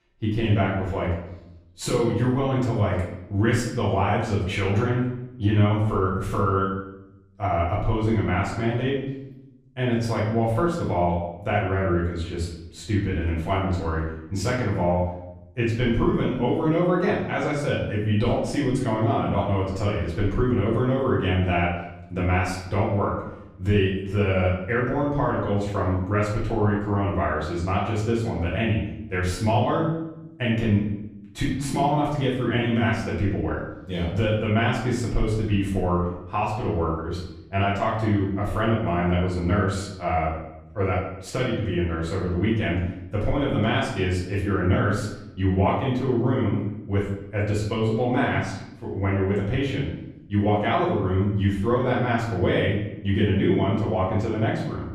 he came back with like so you're willing to like Risk the lives of children, you know, for for uh, opposing a mask mandate, and it's like, well, first of all, that rhetoric is just stupid and inflammatory, and second of all, it's been proven over and over again. As I said, if you don't see what's going on, I don't know what to tell you. It's been proven over and over again that the masks don't work. the The airborne particles from respiratory coronaviruses, not just this one, but any, they're smaller and can to, small enough to get through any mask that people wear. Yeah, the the mask is supposed to be for hospital workers. And I talked to a friend of mine that was a nurse, uh, or that studied to be a nurse over the weekend. The point of the mask is, if you're a nurse, you walk into a room with a disposable mask. For when you're with a patient, you walk out of the room, you throw that mask away, you get a new one to walk into the next room.